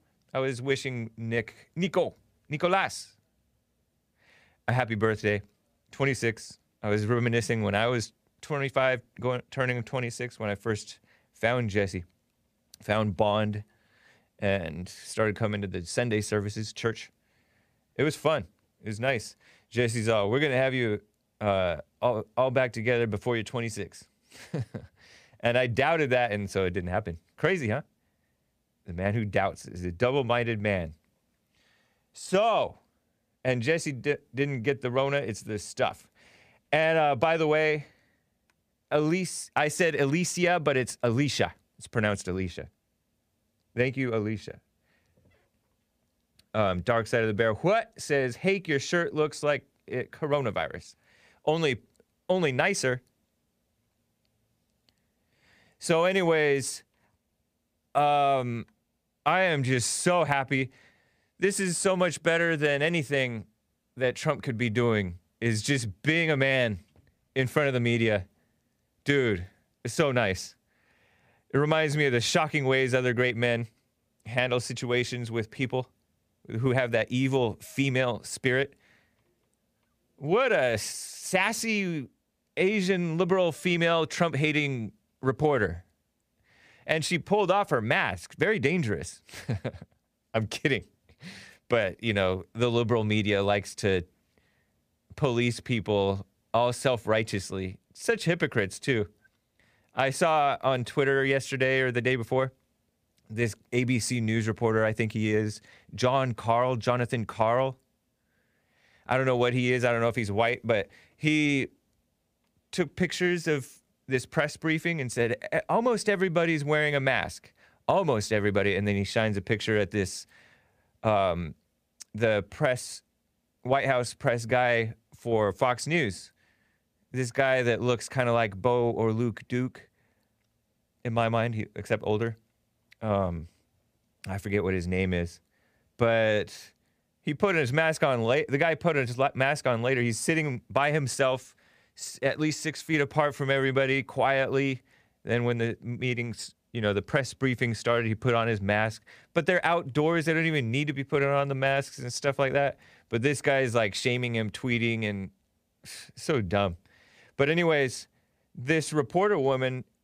I was wishing Nick, Nico, Nicolas. A happy birthday. 26. I was reminiscing when I was 25, going, turning 26, when I first found Jesse, found Bond and started coming to the Sunday services church. It was fun. It was nice. Jesse's all. We're going to have you uh, all, all back together before you're 26. and I doubted that, and so it didn't happen. Crazy, huh? The man who doubts is a double-minded man. So, and Jesse di- didn't get the Rona. It's this stuff. And uh, by the way, Elise, I said Alicia, but it's Alicia. It's pronounced Alicia. Thank you, Alicia. Um, Dark side of the bear. What says? Hake, your shirt looks like it, coronavirus. Only, only nicer so anyways um, i am just so happy this is so much better than anything that trump could be doing is just being a man in front of the media dude it's so nice it reminds me of the shocking ways other great men handle situations with people who have that evil female spirit what a sassy asian liberal female trump-hating Reporter. And she pulled off her mask. Very dangerous. I'm kidding. But, you know, the liberal media likes to police people all self righteously. Such hypocrites, too. I saw on Twitter yesterday or the day before this ABC News reporter, I think he is, John Carl, Jonathan Carl. I don't know what he is. I don't know if he's white, but he took pictures of. This press briefing and said, Almost everybody's wearing a mask. Almost everybody. And then he shines a picture at this, um, the press, White House press guy for Fox News. This guy that looks kind of like Bo or Luke Duke, in my mind, except older. Um, I forget what his name is. But he put his mask on late. The guy put his mask on later. He's sitting by himself. At least six feet apart from everybody quietly. Then, when the meetings, you know, the press briefing started, he put on his mask. But they're outdoors, they don't even need to be putting on the masks and stuff like that. But this guy's like shaming him, tweeting, and so dumb. But, anyways, this reporter woman,